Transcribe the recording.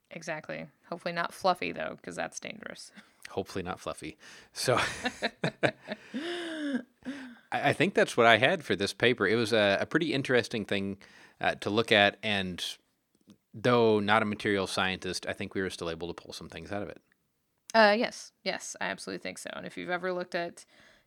Exactly. Hopefully not fluffy though, because that's dangerous. Hopefully not fluffy. So I, I think that's what I had for this paper. It was a, a pretty interesting thing uh, to look at, and though not a material scientist, I think we were still able to pull some things out of it. Uh, yes, yes, I absolutely think so. And if you've ever looked at,